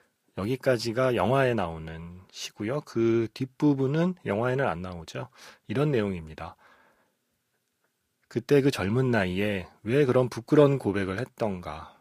여기까지가 영화에 나오는 시고요. 그 뒷부분은 영화에는 안 나오죠. 이런 내용입니다. 그때 그 젊은 나이에 왜 그런 부끄러운 고백을 했던가.